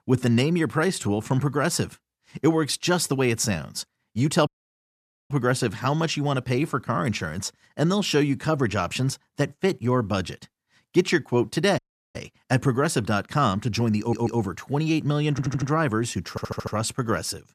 with the Name Your Price tool from Progressive. It works just the way it sounds. You tell Progressive how much you want to pay for car insurance, and they'll show you coverage options that fit your budget. Get your quote today at progressive.com to join the over 28 million drivers who trust Progressive,